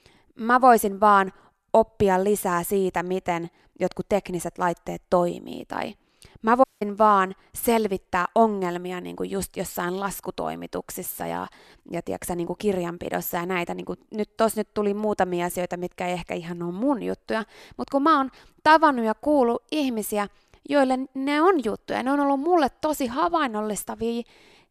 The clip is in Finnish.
mä voisin vaan oppia lisää siitä, miten jotkut tekniset laitteet toimii. Tai mä voisin vaan selvittää ongelmia niin kuin just jossain laskutoimituksissa ja, ja tiedätkö, niin kuin kirjanpidossa ja näitä. Niin kuin... nyt tos nyt tuli muutamia asioita, mitkä ei ehkä ihan on mun juttuja. Mutta kun mä oon tavannut ja kuullut ihmisiä, joille ne on juttuja, ne on ollut mulle tosi havainnollistavia